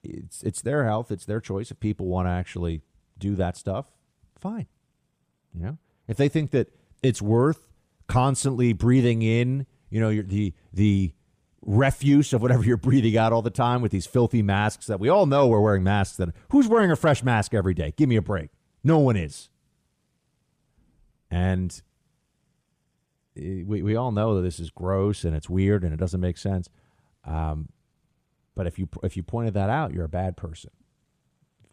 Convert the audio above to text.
it's, it's their health. it's their choice. if people want to actually do that stuff, fine. you know, if they think that it's worth, Constantly breathing in, you know the the refuse of whatever you're breathing out all the time with these filthy masks that we all know we're wearing masks. That who's wearing a fresh mask every day? Give me a break. No one is. And we, we all know that this is gross and it's weird and it doesn't make sense. Um, but if you if you pointed that out, you're a bad person.